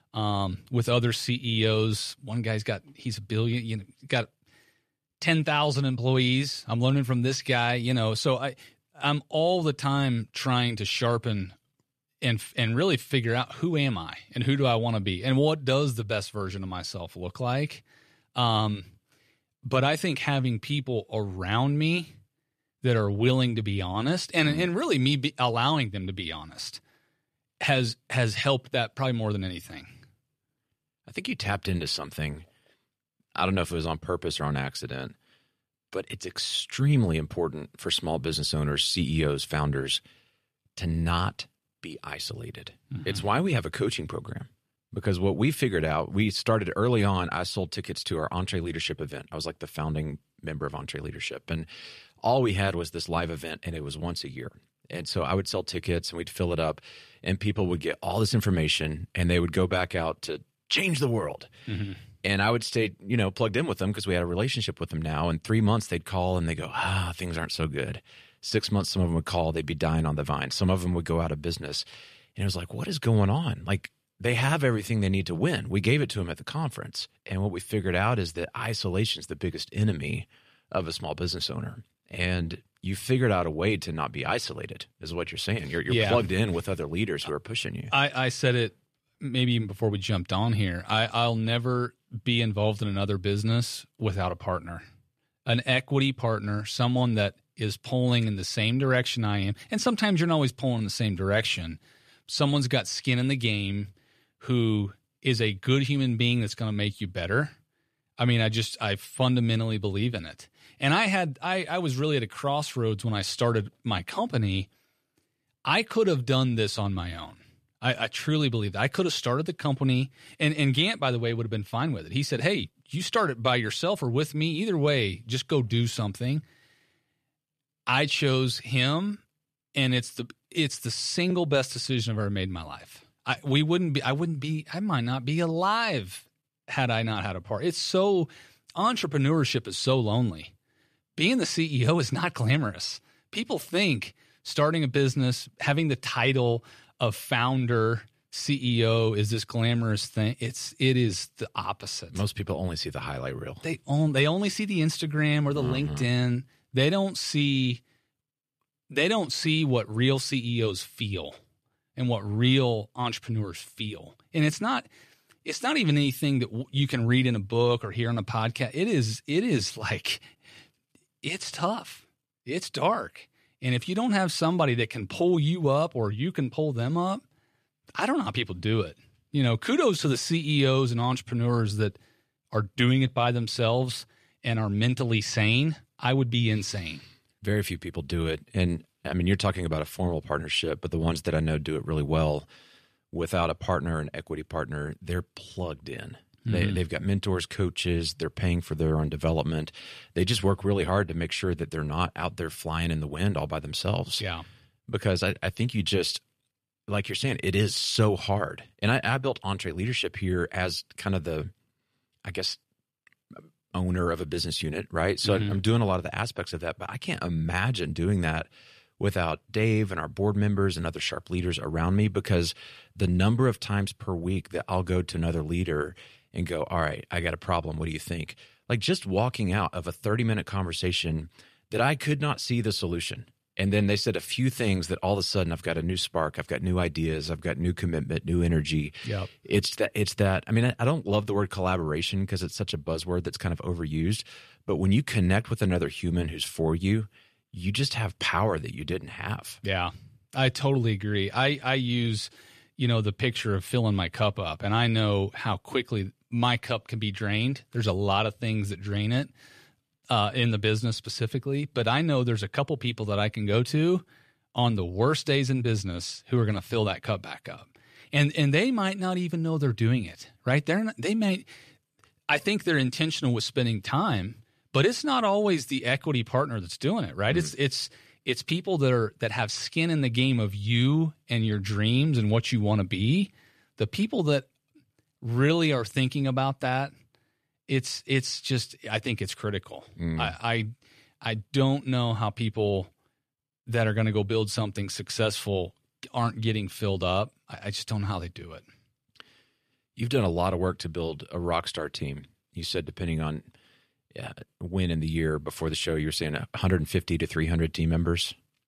um, with other CEOs one guy's got he's a billion you know got ten thousand employees i 'm learning from this guy you know so i 'm all the time trying to sharpen and, and really figure out who am I and who do I want to be and what does the best version of myself look like um, but I think having people around me that are willing to be honest and and really me be allowing them to be honest has has helped that probably more than anything I think you tapped into something i don't know if it was on purpose or on accident, but it's extremely important for small business owners CEOs founders to not be isolated. Mm-hmm. It's why we have a coaching program. Because what we figured out, we started early on, I sold tickets to our entree leadership event. I was like the founding member of entree leadership. And all we had was this live event, and it was once a year. And so I would sell tickets and we'd fill it up and people would get all this information and they would go back out to change the world. Mm-hmm. And I would stay, you know, plugged in with them because we had a relationship with them now. And three months they'd call and they go, Ah, things aren't so good. Six months, some of them would call, they'd be dying on the vine. Some of them would go out of business. And it was like, what is going on? Like, they have everything they need to win. We gave it to them at the conference. And what we figured out is that isolation is the biggest enemy of a small business owner. And you figured out a way to not be isolated, is what you're saying. You're, you're yeah. plugged in with other leaders who are pushing you. I, I said it maybe even before we jumped on here. I, I'll never be involved in another business without a partner, an equity partner, someone that is pulling in the same direction i am and sometimes you're not always pulling in the same direction someone's got skin in the game who is a good human being that's going to make you better i mean i just i fundamentally believe in it and i had i i was really at a crossroads when i started my company i could have done this on my own i, I truly believe that i could have started the company and and gant by the way would have been fine with it he said hey you start it by yourself or with me either way just go do something I chose him and it's the it's the single best decision I've ever made in my life. I we wouldn't be I wouldn't be I might not be alive had I not had a part. It's so entrepreneurship is so lonely. Being the CEO is not glamorous. People think starting a business, having the title of founder, CEO is this glamorous thing. It's it is the opposite. Most people only see the highlight reel. They on, they only see the Instagram or the uh-huh. LinkedIn. They don't, see, they don't see what real ceos feel and what real entrepreneurs feel and it's not it's not even anything that you can read in a book or hear on a podcast it is it is like it's tough it's dark and if you don't have somebody that can pull you up or you can pull them up i don't know how people do it you know kudos to the ceos and entrepreneurs that are doing it by themselves and are mentally sane I would be insane. Very few people do it. And I mean, you're talking about a formal partnership, but the ones that I know do it really well without a partner, an equity partner, they're plugged in. Mm-hmm. They, they've got mentors, coaches, they're paying for their own development. They just work really hard to make sure that they're not out there flying in the wind all by themselves. Yeah. Because I, I think you just, like you're saying, it is so hard. And I, I built entree leadership here as kind of the, I guess, Owner of a business unit, right? So mm-hmm. I'm doing a lot of the aspects of that, but I can't imagine doing that without Dave and our board members and other sharp leaders around me because the number of times per week that I'll go to another leader and go, All right, I got a problem. What do you think? Like just walking out of a 30 minute conversation that I could not see the solution and then they said a few things that all of a sudden i've got a new spark i've got new ideas i've got new commitment new energy yep. it's that it's that i mean i, I don't love the word collaboration because it's such a buzzword that's kind of overused but when you connect with another human who's for you you just have power that you didn't have yeah i totally agree i i use you know the picture of filling my cup up and i know how quickly my cup can be drained there's a lot of things that drain it uh, in the business specifically, but I know there's a couple people that I can go to on the worst days in business who are going to fill that cup back up, and and they might not even know they're doing it, right? They're not, they may, I think they're intentional with spending time, but it's not always the equity partner that's doing it, right? Mm-hmm. It's it's it's people that are that have skin in the game of you and your dreams and what you want to be, the people that really are thinking about that. It's, it's just, I think it's critical. Mm. I, I, I don't know how people that are going to go build something successful aren't getting filled up. I just don't know how they do it. You've done a lot of work to build a rock star team. You said, depending on yeah, when in the year before the show, you are saying 150 to 300 team members.